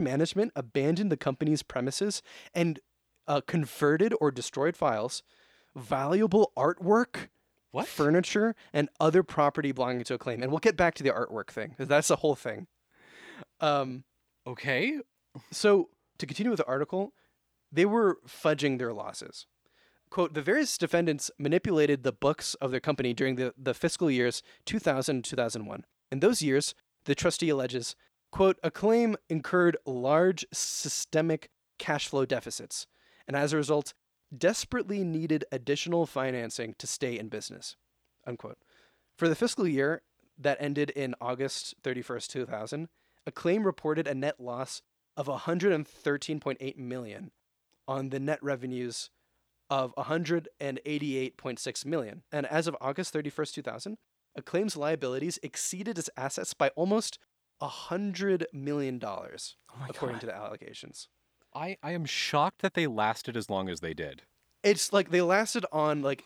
management abandoned the company's premises and uh, converted or destroyed files. Valuable artwork. What? Furniture and other property belonging to a claim. And we'll get back to the artwork thing. Cause that's the whole thing. Um, okay. so to continue with the article, they were fudging their losses. Quote, the various defendants manipulated the books of their company during the, the fiscal years 2000 and 2001. In those years, the trustee alleges, quote, a claim incurred large systemic cash flow deficits. And as a result, Desperately needed additional financing to stay in business. Unquote. For the fiscal year that ended in August 31st, 2000, Acclaim reported a net loss of $113.8 million on the net revenues of $188.6 million. And as of August 31st, 2000, Acclaim's liabilities exceeded its assets by almost $100 million, oh according God. to the allegations. I, I am shocked that they lasted as long as they did. It's like they lasted on like